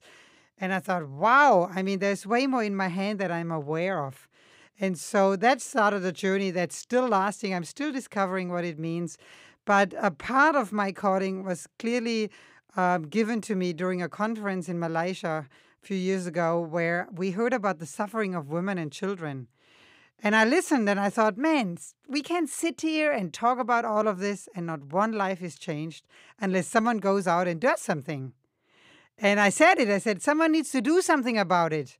And I thought, wow, I mean, there's way more in my hand that I'm aware of. And so that started a journey that's still lasting. I'm still discovering what it means. But a part of my calling was clearly uh, given to me during a conference in Malaysia a few years ago where we heard about the suffering of women and children. And I listened and I thought, man, we can't sit here and talk about all of this and not one life is changed unless someone goes out and does something. And I said it, I said, someone needs to do something about it.